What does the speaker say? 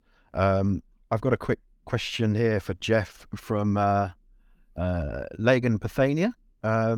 Um, I've got a quick question here for Jeff from uh, uh Lagan pathania